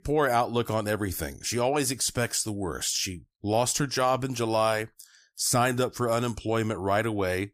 poor outlook on everything. She always expects the worst. She lost her job in July. Signed up for unemployment right away,